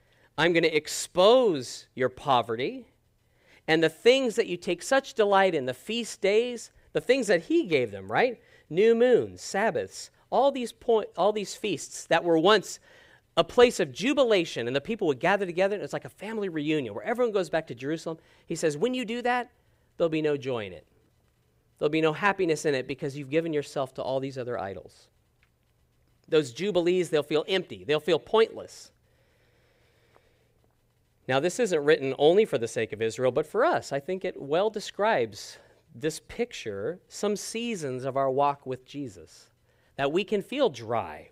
I'm going to expose your poverty. And the things that you take such delight in, the feast days, the things that he gave them, right? New Moons, Sabbaths, all these, point, all these feasts that were once a place of jubilation, and the people would gather together, and it's like a family reunion where everyone goes back to Jerusalem. He says, When you do that, there'll be no joy in it. There'll be no happiness in it because you've given yourself to all these other idols. Those jubilees, they'll feel empty, they'll feel pointless now this isn't written only for the sake of israel but for us i think it well describes this picture some seasons of our walk with jesus that we can feel dry